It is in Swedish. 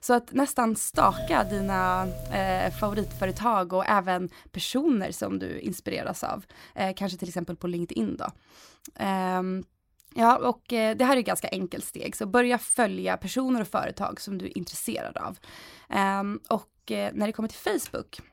Så att nästan staka dina eh, favoritföretag och även personer som du inspireras av, eh, kanske till exempel på LinkedIn då. Um, ja, och det här är ett ganska enkelt steg, så börja följa personer och företag som du är intresserad av. Um, och och när det kommer till Facebook,